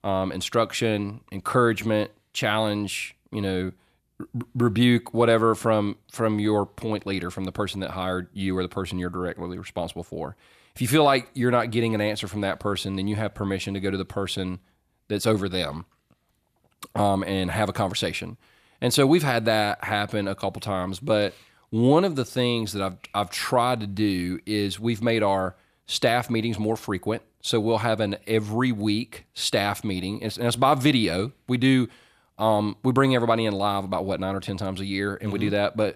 um, instruction, encouragement, challenge, you know, re- rebuke, whatever from, from your point leader, from the person that hired you or the person you're directly responsible for. If you feel like you're not getting an answer from that person, then you have permission to go to the person. That's over them, um, and have a conversation, and so we've had that happen a couple times. But one of the things that I've I've tried to do is we've made our staff meetings more frequent. So we'll have an every week staff meeting, it's, and it's by video. We do um, we bring everybody in live about what nine or ten times a year, and mm-hmm. we do that. But